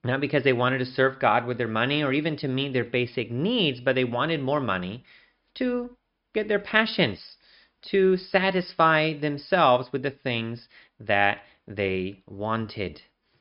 not because they wanted to serve god with their money or even to meet their basic needs but they wanted more money to get their passions to satisfy themselves with the things that they wanted.